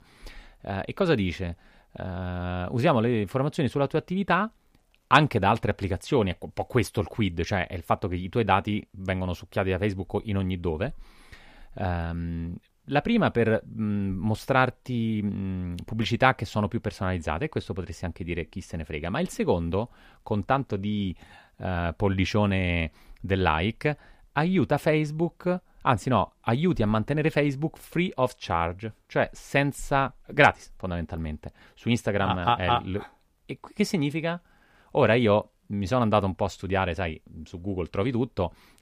eh, e cosa dice? Eh, usiamo le informazioni sulla tua attività anche da altre applicazioni, ecco, è un po' questo il quid, cioè è il fatto che i tuoi dati vengono succhiati da Facebook in ogni dove. Ehm la prima, per mh, mostrarti mh, pubblicità che sono più personalizzate, questo potresti anche dire chi se ne frega. Ma il secondo, con tanto di uh, pollicione del like, aiuta Facebook. Anzi, no, aiuti a mantenere Facebook free of charge, cioè senza gratis, fondamentalmente. Su Instagram ah, è ah, l... ah, e che significa? Ora io. Mi sono andato un po' a studiare, sai, su Google trovi tutto